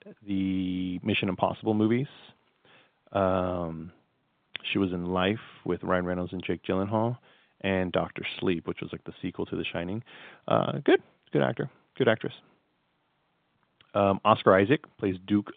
the Mission Impossible movies. Um, she was in Life with Ryan Reynolds and Jake Gyllenhaal and Dr. Sleep, which was like the sequel to The Shining. Uh, good, good actor, good actress. Um, Oscar Isaac plays Duke